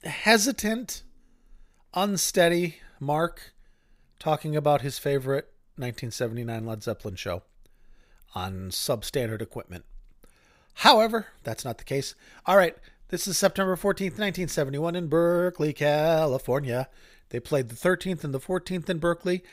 hesitant, unsteady Mark talking about his favorite 1979 Led Zeppelin show on substandard equipment. However, that's not the case. All right. This is September 14th, 1971 in Berkeley, California. They played the 13th and the 14th in Berkeley.